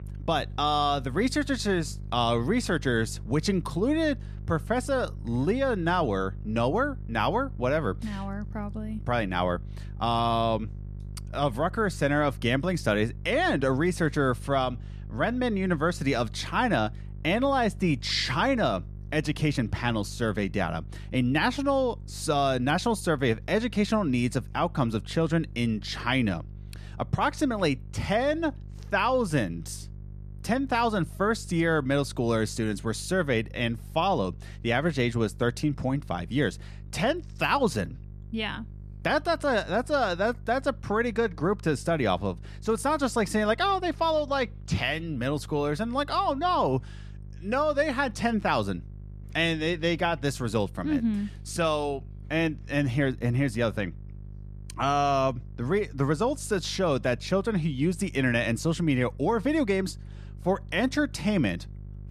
But uh the researchers, uh, researchers, which included Professor Leah Nauer Nower, Nower, whatever, Nower probably, probably Nower, um, of Rutgers Center of Gambling Studies and a researcher from Renmin University of China, analyzed the China education panel survey data a national uh, national survey of educational needs of outcomes of children in china approximately 10000 10, first year middle schooler students were surveyed and followed the average age was 13.5 years 10000 yeah that that's a that's a that, that's a pretty good group to study off of so it's not just like saying like oh they followed like 10 middle schoolers and like oh no no they had 10000 and they, they got this result from mm-hmm. it so and and, here, and here's the other thing uh, the, re, the results that showed that children who use the internet and social media or video games for entertainment